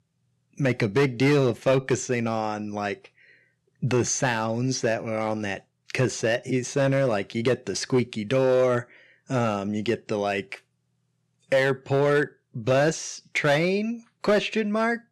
make a big deal of focusing on like the sounds that were on that cassette he sent her. Like you get the squeaky door, um, you get the like airport bus train question mark